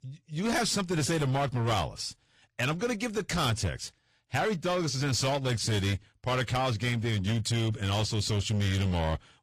you have something to say to Mark Morales. And I'm going to give the context. Harry Douglas is in Salt Lake City, part of College Game Day on YouTube and also social media tomorrow